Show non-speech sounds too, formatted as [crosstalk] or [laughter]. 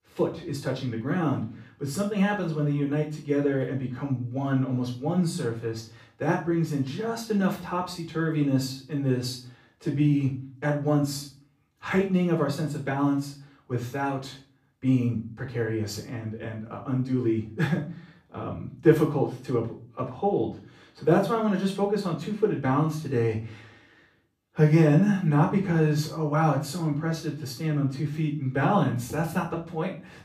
Foot is touching the ground, but something happens when they unite together and become one almost one surface that brings in just enough topsy turviness in this to be at once heightening of our sense of balance without being precarious and and uh, unduly [laughs] um, difficult to up- uphold so that 's why I want to just focus on two footed balance today. Again, not because, oh wow, it's so impressive to stand on two feet in balance. That's not the point.